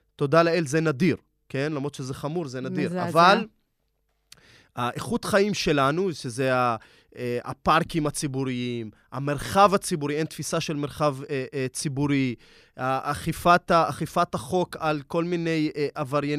תודה לאל, זה נדיר, כן? למרות שזה חמור, זה נדיר. מזעזע. אבל עצמא? האיכות חיים שלנו, שזה ה... הפארקים הציבוריים, המרחב הציבורי, אין תפיסה של מרחב אה, אה, ציבורי, אכיפת החוק על כל מיני אה,